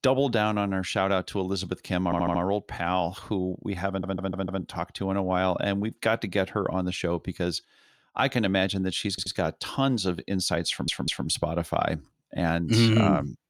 double down on our shout out to Elizabeth Kim, our old pal, who we haven't talked to in a while, and we've got to get her on the show because I can imagine that she's got tons of insights from Spotify, and mm-hmm.